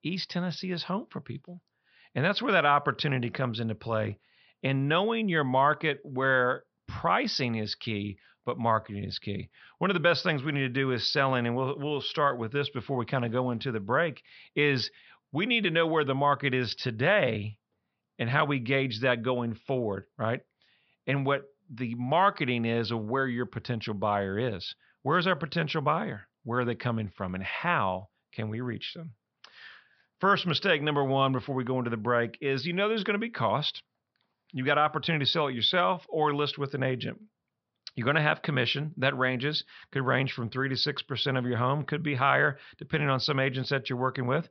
East Tennessee is home for people. And that's where that opportunity comes into play. And knowing your market where pricing is key but marketing is key one of the best things we need to do is selling and we'll, we'll start with this before we kind of go into the break is we need to know where the market is today and how we gauge that going forward right and what the marketing is of where your potential buyer is where is our potential buyer where are they coming from and how can we reach them first mistake number one before we go into the break is you know there's going to be cost you got an opportunity to sell it yourself or list with an agent. You're going to have commission that ranges, could range from three to six percent of your home, could be higher, depending on some agents that you're working with.